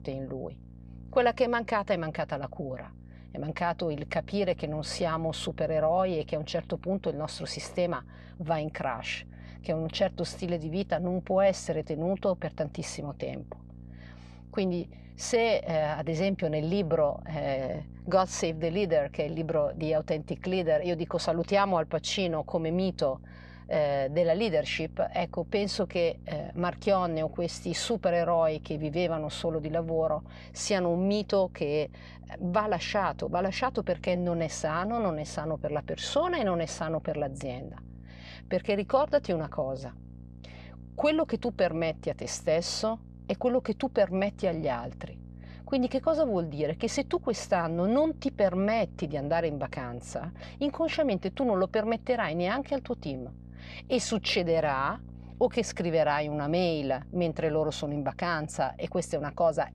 in lui. Quella che è mancata è mancata la cura, è mancato il capire che non siamo supereroi e che a un certo punto il nostro sistema va in crash, che un certo stile di vita non può essere tenuto per tantissimo tempo. Quindi, se eh, ad esempio nel libro eh, God Save the Leader, che è il libro di Authentic Leader, io dico salutiamo Al Pacino come mito eh, della leadership, ecco, penso che eh, Marchionne o questi supereroi che vivevano solo di lavoro siano un mito che va lasciato, va lasciato perché non è sano, non è sano per la persona e non è sano per l'azienda. Perché ricordati una cosa, quello che tu permetti a te stesso, è quello che tu permetti agli altri. Quindi, che cosa vuol dire? Che se tu quest'anno non ti permetti di andare in vacanza, inconsciamente tu non lo permetterai neanche al tuo team. E succederà o che scriverai una mail mentre loro sono in vacanza, e questa è una cosa